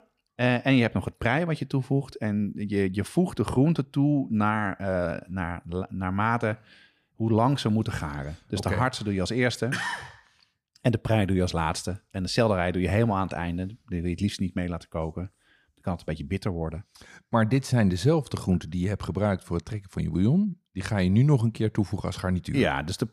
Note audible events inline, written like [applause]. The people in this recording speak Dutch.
Uh, en je hebt nog het prei wat je toevoegt. En je, je voegt de groenten toe naar, uh, naar, naar mate hoe lang ze moeten garen. Dus okay. de hardste doe je als eerste. [laughs] En de prei doe je als laatste. En de selderij doe je helemaal aan het einde. Die wil je het liefst niet mee laten koken. dan kan het een beetje bitter worden. Maar dit zijn dezelfde groenten die je hebt gebruikt voor het trekken van je bouillon. Die ga je nu nog een keer toevoegen als garnituur. Ja, dus de